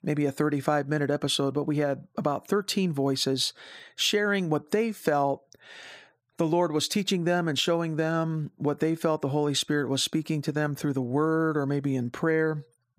maybe a 35 minute episode, but we had about 13 voices sharing what they felt the lord was teaching them and showing them what they felt the holy spirit was speaking to them through the word or maybe in prayer